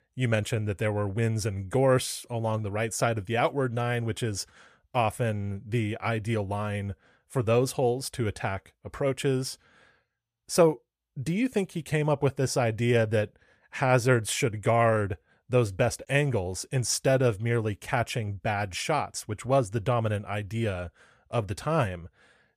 you mentioned that there were winds and gorse along the right side of the outward nine, which is often the ideal line for those holes to attack approaches. So, do you think he came up with this idea that hazards should guard those best angles instead of merely catching bad shots, which was the dominant idea of the time?